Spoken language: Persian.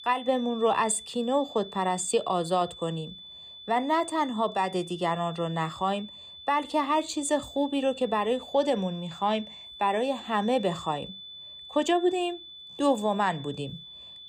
قلبمون رو از کینه و خودپرستی آزاد کنیم و نه تنها بد دیگران رو نخوایم بلکه هر چیز خوبی رو که برای خودمون میخوایم برای همه بخوایم کجا بودیم؟ دو ومن بودیم